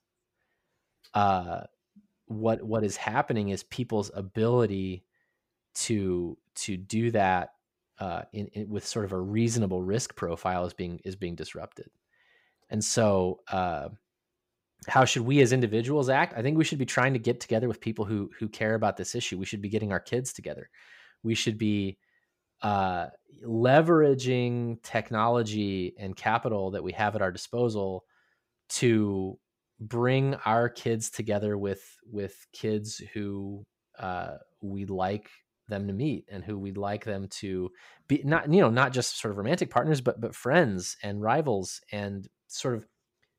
Uh, what, what is happening is people's ability to, to do that, uh, in, in, with sort of a reasonable risk profile is being, is being disrupted. And so, uh, how should we as individuals act? I think we should be trying to get together with people who who care about this issue. We should be getting our kids together. We should be uh, leveraging technology and capital that we have at our disposal to bring our kids together with with kids who uh, we'd like them to meet and who we'd like them to be not you know not just sort of romantic partners but but friends and rivals and sort of.